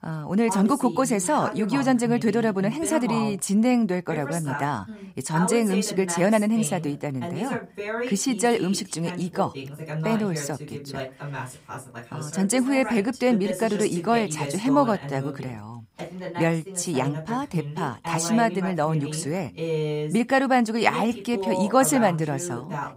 아, 오늘 전국 곳곳에서 6.25 전쟁을 되돌아보는 행사들이 진행될 거라고 합니다. 이 전쟁 음식을 재현하는 행사도 있다는데요. 그 시절 음식 중에 이거 빼놓을 수 없겠죠. 어, 전쟁 후에 배급된 밀가루로 이걸 자주 해 먹었다고 그래요. 멸치, 양파, 대파, 다시마 등을 넣은 육수에 밀가루 반죽을 얇게 펴 이것을 만들어서